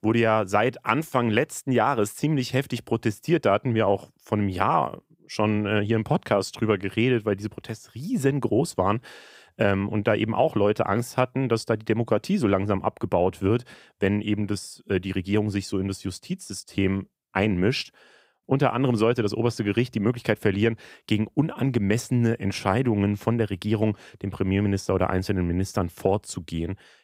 wurde ja seit Anfang letzten Jahres ziemlich heftig protestiert. Da hatten wir auch vor einem Jahr schon äh, hier im Podcast drüber geredet, weil diese Proteste riesengroß waren ähm, und da eben auch Leute Angst hatten, dass da die Demokratie so langsam abgebaut wird, wenn eben das, äh, die Regierung sich so in das Justizsystem einmischt. Unter anderem sollte das oberste Gericht die Möglichkeit verlieren, gegen unangemessene Entscheidungen von der Regierung, dem Premierminister oder einzelnen Ministern vorzugehen.